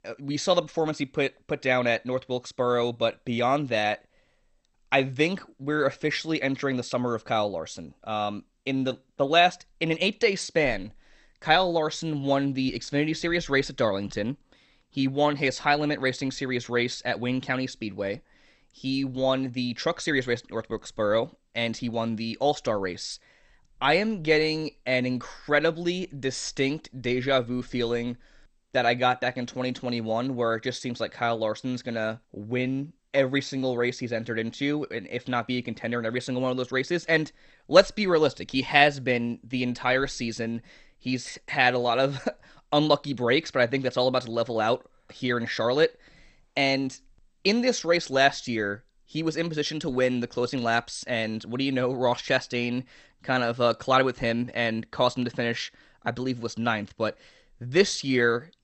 we saw the performance he put put down at North Wilkesboro, but beyond that, I think we're officially entering the summer of Kyle Larson. Um, in the the last in an eight day span, Kyle Larson won the Xfinity Series race at Darlington. He won his High Limit Racing Series race at Wayne County Speedway. He won the Truck Series race at North Wilkesboro, and he won the All Star race. I am getting an incredibly distinct deja vu feeling. That I got back in 2021, where it just seems like Kyle Larson's gonna win every single race he's entered into, and if not, be a contender in every single one of those races. And let's be realistic; he has been the entire season. He's had a lot of unlucky breaks, but I think that's all about to level out here in Charlotte. And in this race last year, he was in position to win the closing laps, and what do you know? Ross Chastain kind of uh, collided with him and caused him to finish, I believe, it was ninth, but. This year,